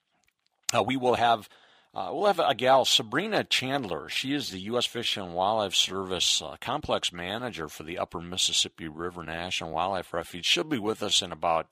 Uh, we will have uh, we'll have a gal, Sabrina Chandler. She is the U.S. Fish and Wildlife Service uh, Complex Manager for the Upper Mississippi River National Wildlife Refuge. She'll be with us in about